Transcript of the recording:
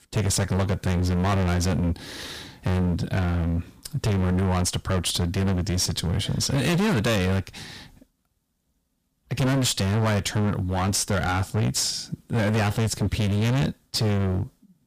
take a second look at things and modernize it and and um take a more nuanced approach to dealing with these situations and at the end of the day like i can understand why a tournament wants their athletes the athletes competing in it to